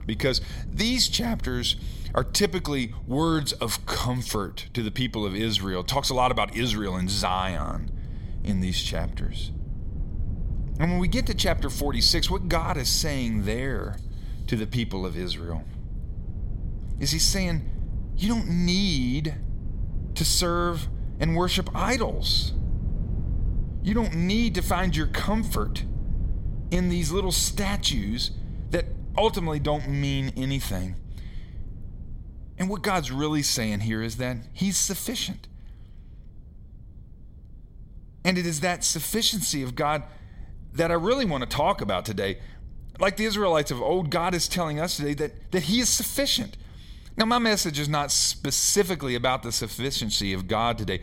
because these chapters are typically words of comfort to the people of Israel. It talks a lot about Israel and Zion in these chapters. And when we get to chapter 46, what God is saying there to the people of Israel is he's saying you don't need to serve and worship idols. You don't need to find your comfort in these little statues that ultimately don't mean anything. And what God's really saying here is that He's sufficient. And it is that sufficiency of God that I really want to talk about today. Like the Israelites of old, God is telling us today that, that He is sufficient. Now, my message is not specifically about the sufficiency of God today,